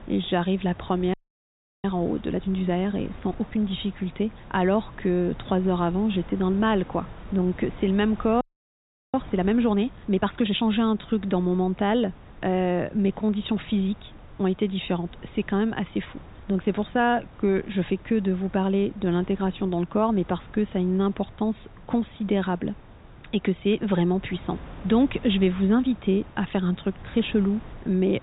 Et j'arrive la première en haut de la dune du Zaire et sans aucune difficulté, alors que trois heures avant, j'étais dans le mal, quoi donc c'est le même corps c'est la même journée mais parce que j'ai changé un truc dans mon mental euh, mes conditions physiques ont été différentes c'est quand même assez fou donc c'est pour ça que je fais que de vous parler de l'intégration dans le corps mais parce que ça a une importance considérable et que c'est vraiment puissant. Donc, je vais vous inviter à faire un truc très chelou, mais